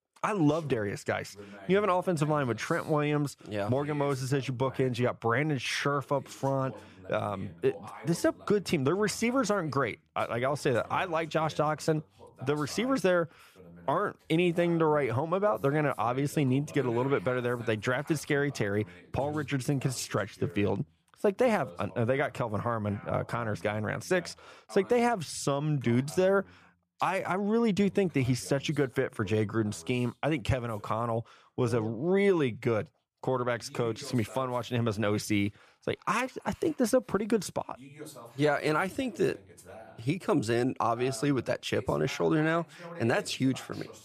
I love Darius guys. You have an offensive line with Trent Williams, yeah. Morgan Moses as your bookends. You got Brandon Scherf up front. Um, it, this is a good team. The receivers aren't great. I, like I'll say that. I like Josh Doxson. The receivers there aren't anything to write home about. They're going to obviously need to get a little bit better there. But they drafted Scary Terry. Paul mm. Richardson can stretch the field. It's like they have. Uh, they got Kelvin Harmon, uh, Connor's guy in round six. It's like they have some dudes there. I, I really do think that he's such a good fit for jay gruden's scheme i think kevin o'connell was a really good quarterbacks coach it's going to be fun watching him as an o.c it's like, I, I think this is a pretty good spot yeah and i think that he comes in obviously with that chip on his shoulder now and that's huge for me